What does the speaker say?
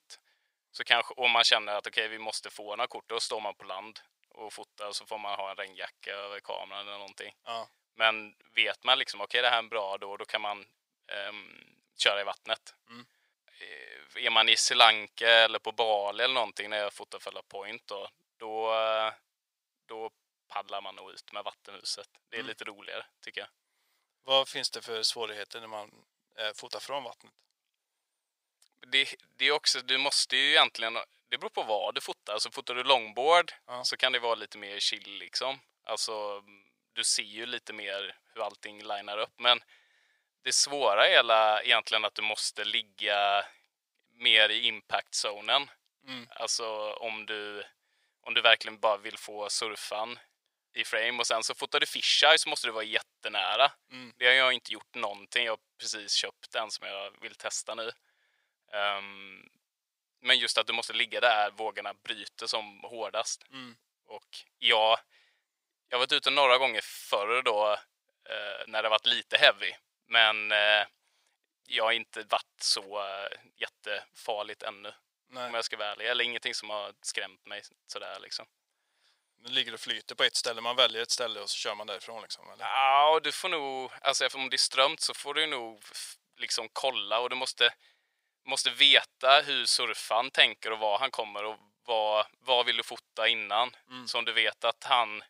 så kanske om man känner att okej okay, vi måste få några kort, då står man på land och fotar så får man ha en regnjacka över kameran. eller någonting. Ja. Men vet man liksom okej okay, det här är bra, då, då kan man um, köra i vattnet. Mm. Är man i Sri Lanka eller på Bali, eller någonting, när jag fotar för alla point, då då, då paddlar man nog ut med vattenhuset. Det är mm. lite roligare tycker jag. Vad finns det för svårigheter när man eh, fotar från vattnet? Det, det, är också, du måste ju egentligen, det beror på vad du fotar. Så alltså, Fotar du longboard ja. så kan det vara lite mer chill. Liksom. Alltså, du ser ju lite mer hur allting linar upp. Men det svåra är att du måste ligga mer i impactzonen. zonen mm. alltså, om, du, om du verkligen bara vill få surfan i frame och sen så fotar du fischar så måste du vara jättenära. Mm. Det har jag inte gjort någonting, jag har precis köpt den som jag vill testa nu. Um, men just att du måste ligga där vågorna bryter som hårdast. Mm. Och jag har varit ute några gånger förr då, uh, när det varit lite heavy, men uh, jag har inte varit så uh, jättefarligt ännu. Nej. Om jag ska vara ärlig. Eller ingenting som har skrämt mig. sådär liksom. Den ligger och flyter på ett ställe, man väljer ett ställe och så kör man därifrån. Liksom, eller? Ja, alltså, om det är strömt så får du nog f- liksom kolla och du måste, måste veta hur surfan tänker och var han kommer och vad, vad vill du fota innan. Mm. Så om du vet att han...